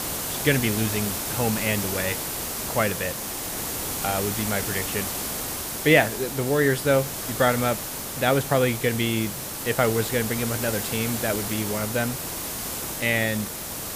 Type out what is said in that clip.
going to be losing home and away quite a bit, uh, would be my prediction. But yeah, the Warriors, though, you brought them up. That was probably going to be, if I was going to bring up another team, that would be one of them. And,